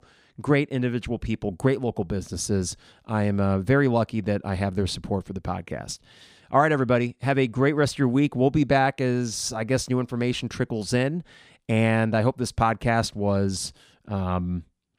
great individual people, great local businesses. I am uh, very lucky that I have their support for the podcast. All right, everybody, have a great rest of your week. We'll be back as I guess new information trickles in. And I hope this podcast was um,